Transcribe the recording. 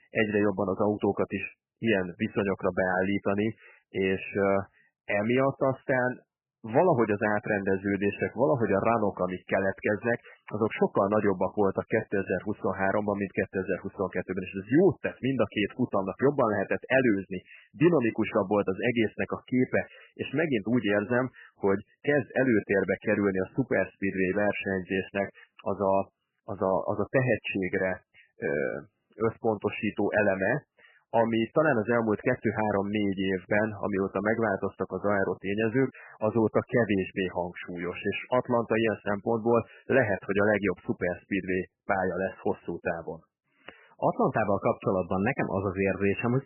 egyre jobban az autókat is ilyen viszonyokra beállítani, és ö, emiatt aztán Valahogy az átrendeződések, valahogy a ránok, amik keletkeznek, azok sokkal nagyobbak voltak 2023-ban, mint 2022-ben. És ez jót tett mind a két futamnak, jobban lehetett előzni. Dinamikusabb volt az egésznek a képe, és megint úgy érzem, hogy kezd előtérbe kerülni a szuper speedway versenyzésnek az a, az, a, az a tehetségre összpontosító eleme ami talán az elmúlt 2-3-4 évben, amióta megváltoztak az aero tényezők, azóta kevésbé hangsúlyos, és Atlanta ilyen szempontból lehet, hogy a legjobb Super Speedway pálya lesz hosszú távon. Atlantával kapcsolatban nekem az az érzésem,